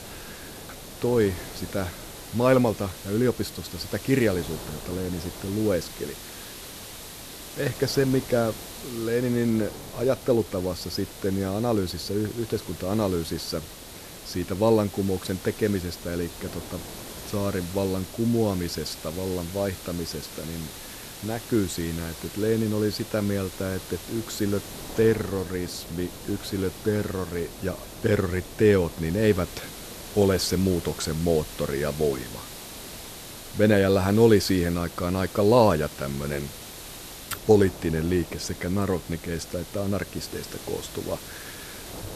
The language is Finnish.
toi sitä Maailmalta ja yliopistosta sitä kirjallisuutta, jota Leeni sitten lueskeli. Ehkä se, mikä Leninin ajattelutavassa sitten ja analyysissä, yhteiskuntaanalyysissä siitä vallankumouksen tekemisestä, eli tota saarin vallankumoamisesta, vallan vaihtamisesta, niin näkyy siinä, että Lenin oli sitä mieltä, että yksilö terrorismi, yksilö terrori ja terroriteot niin eivät ole se muutoksen moottori ja voima. Venäjällähän oli siihen aikaan aika laaja tämmöinen Poliittinen liike sekä narotnikeista että anarkisteista koostuva